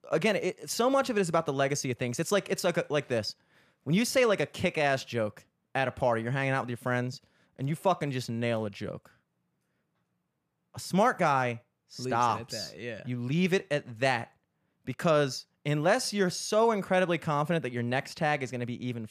Again, it, so much of it is about the legacy of things. It's like it's like, a, like this: when you say like a kick-ass joke at a party, you're hanging out with your friends, and you fucking just nail a joke. A smart guy stops. At that, yeah. You leave it at that, because unless you're so incredibly confident that your next tag is going to be even